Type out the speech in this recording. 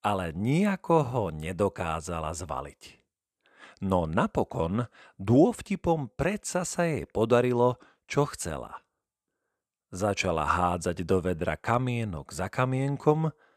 ale nijako ho nedokázala zvaliť. No napokon dôvtipom predsa sa jej podarilo, čo chcela. Začala hádzať do vedra kamienok za kamienkom,